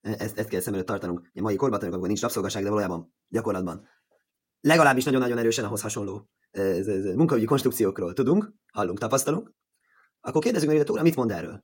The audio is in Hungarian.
ezt, ezt kell szem előtt tartanunk. A mai korban tanunk, amikor nincs rabszolgaság, de valójában gyakorlatban legalábbis nagyon-nagyon erősen ahhoz hasonló ez, ez, ez munkaügyi konstrukciókról tudunk, hallunk, tapasztalunk, akkor kérdezzük meg, hogy a tóra mit mond erről